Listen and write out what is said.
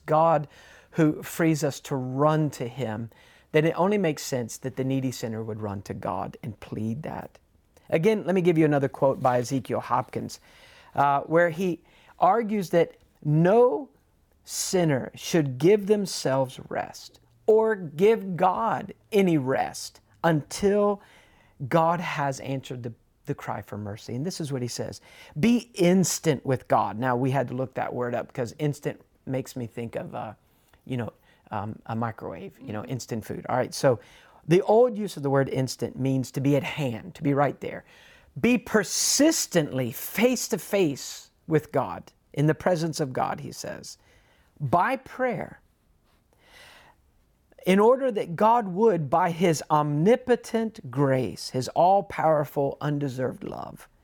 God who frees us to run to Him, then it only makes sense that the needy sinner would run to God and plead that. Again, let me give you another quote by Ezekiel Hopkins uh, where he argues that no sinner should give themselves rest or give God any rest until God has answered the, the cry for mercy. And this is what he says, be instant with God. Now, we had to look that word up because instant makes me think of, uh, you know, um, a microwave, you know, instant food. All right. So the old use of the word instant means to be at hand, to be right there. Be persistently face to face with God in the presence of God, he says by prayer in order that God would, by His omnipotent grace, His all-powerful undeserved love,